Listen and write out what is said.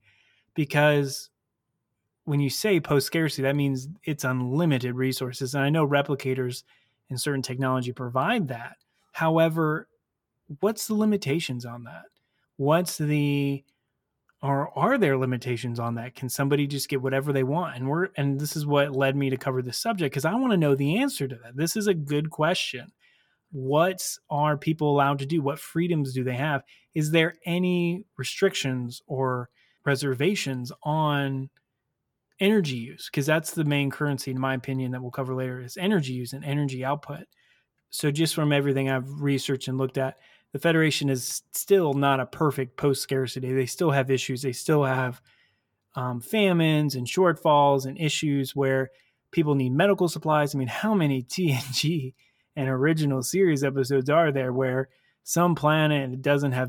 Because when you say post scarcity, that means it's unlimited resources. And I know replicators and certain technology provide that. However, what's the limitations on that? What's the. Or are there limitations on that? Can somebody just get whatever they want? And we and this is what led me to cover this subject, because I want to know the answer to that. This is a good question. What are people allowed to do? What freedoms do they have? Is there any restrictions or reservations on energy use? Because that's the main currency in my opinion that we'll cover later is energy use and energy output. So just from everything I've researched and looked at. The Federation is still not a perfect post-scarcity. They still have issues. They still have um, famines and shortfalls and issues where people need medical supplies. I mean, how many TNG and original series episodes are there where some planet doesn't